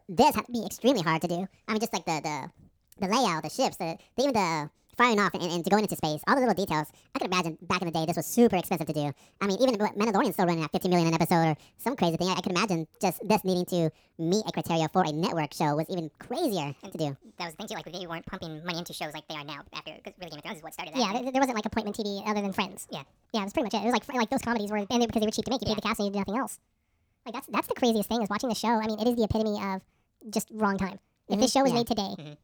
this had to be extremely hard to do i mean just like the the the layout the ships the, the even the firing off and, and, and to going into space all the little details I could imagine back in the day, this was super expensive to do. I mean, even is still running at 15 million an episode or some crazy thing. I, I could imagine just this needing to meet a criteria for a network show was even crazier and to do. That was the thing, too. Like, they weren't pumping money into shows like they are now after, because really Game of Thrones is what started that. Yeah, there, there wasn't like appointment TV other than Friends. Yeah. Yeah, it was pretty much it. It was like like those comedies were, and they because they were cheap to make, you paid yeah. the cast and you did nothing else. Like that's that's the craziest thing is watching the show. I mean, it is the epitome of just wrong time. Mm-hmm. If this show was yeah. made today,